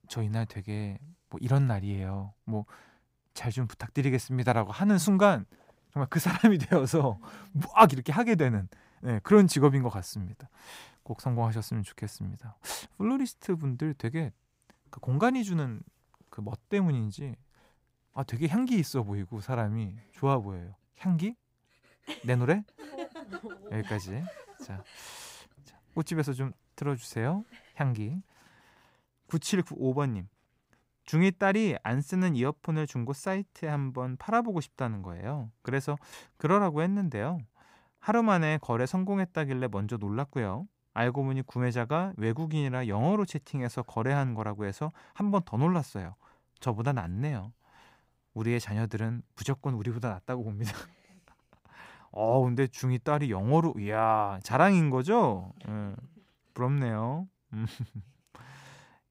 저희 날 되게 뭐 이런 날이에요. 뭐잘좀 부탁드리겠습니다. 라고 하는 순간 정말 그 사람이 되어서 뭐 이렇게 하게 되는 네, 그런 직업인 것 같습니다. 꼭 성공하셨으면 좋겠습니다. 플로리스트 분들 되게 그 공간이 주는 그멋 때문인지 아 되게 향기 있어 보이고 사람이 좋아 보여요. 향기 내 노래 여기까지 자 꽃집에서 좀 들어주세요 향기 9795번님 중2 딸이 안 쓰는 이어폰을 중고 사이트에 한번 팔아보고 싶다는 거예요 그래서 그러라고 했는데요 하루 만에 거래 성공했다길래 먼저 놀랐고요 알고 보니 구매자가 외국인이라 영어로 채팅해서 거래한 거라고 해서 한번더 놀랐어요 저보다 낫네요 우리의 자녀들은 무조건 우리보다 낫다고 봅니다 어, 근데 중이 딸이 영어로 이야 자랑인거죠? 네.